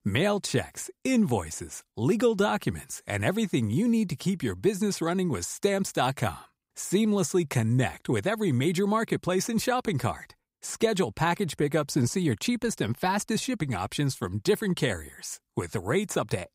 Mail checks, invoices, legal documents, and everything you need to keep your business running with Stamps.com seamlessly connect with every major marketplace and shopping cart. Schedule package pickups and see your cheapest and fastest shipping options from different carriers. With rates up to